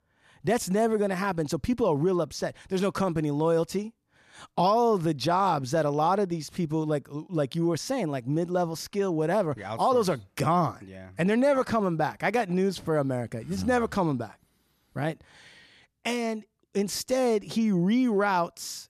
That's never gonna happen. So people are real upset. There's no company loyalty all the jobs that a lot of these people like like you were saying like mid-level skill whatever all those are gone yeah and they're never coming back i got news for america it's never coming back right and instead he reroutes